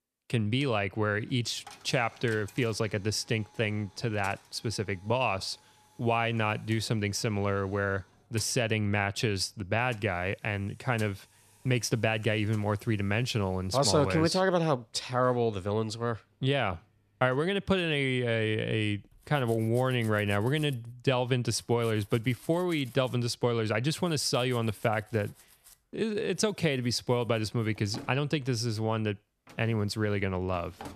can be like, where each chapter feels like a distinct thing to that specific boss. Why not do something similar where? the setting matches the bad guy and kind of makes the bad guy even more three-dimensional and also ways. can we talk about how terrible the villains were yeah all right we're going to put in a, a, a kind of a warning right now we're going to delve into spoilers but before we delve into spoilers i just want to sell you on the fact that it's okay to be spoiled by this movie because i don't think this is one that anyone's really going to love